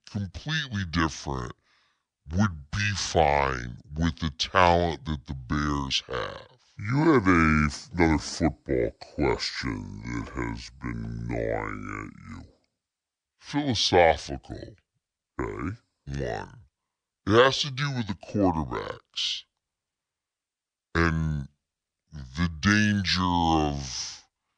completely different would be fine with the talent that the Bears have. You had a f- another football question that has been gnawing at you. Philosophical. Okay. One, it has to do with the quarterbacks and the danger of,